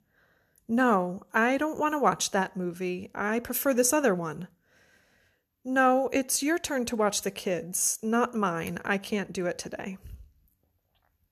no, I don't want to watch that movie. I prefer this other one. No, it's your turn to watch the kids, not mine. I can't do it today.